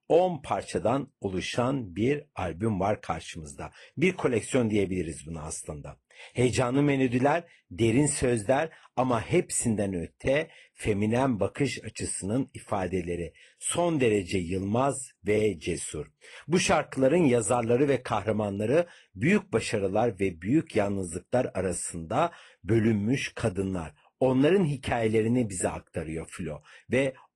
10 parçadan oluşan bir albüm var karşımızda. Bir koleksiyon diyebiliriz bunu aslında. Heyecanlı menüdüler, derin sözler ama hepsinden öte feminen bakış açısının ifadeleri. Son derece yılmaz ve cesur. Bu şarkıların yazarları ve kahramanları büyük başarılar ve büyük yalnızlıklar arasında bölünmüş kadınlar. Onların hikayelerini bize aktarıyor Flo ve